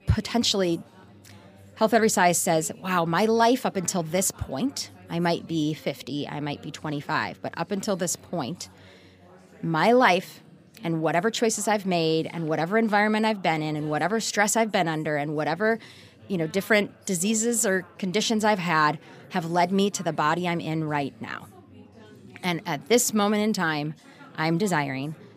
potentially, Health Every Size says, wow, my life up until this point, I might be 50, I might be 25, but up until this point, my life and whatever choices I've made and whatever environment I've been in and whatever stress I've been under and whatever. You know, different diseases or conditions I've had have led me to the body I'm in right now. And at this moment in time, I'm desiring